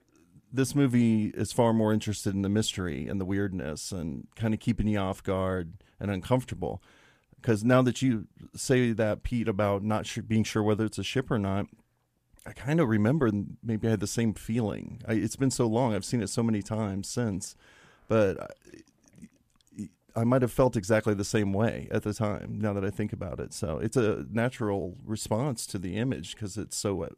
this movie is far more interested in the mystery and the weirdness and kind of keeping you off guard and uncomfortable. Because now that you say that, Pete, about not sure, being sure whether it's a ship or not. I kind of remember, maybe I had the same feeling. I, it's been so long; I've seen it so many times since, but I, I might have felt exactly the same way at the time. Now that I think about it, so it's a natural response to the image because it's so